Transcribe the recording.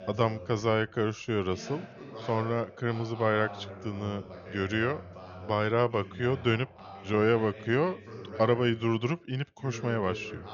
Adam kazaya karışıyor Russell. Sonra kırmızı bayrak çıktığını görüyor. Bayrağa bakıyor, dönüp Joe'ya bakıyor arabayı durdurup inip koşmaya başlıyor.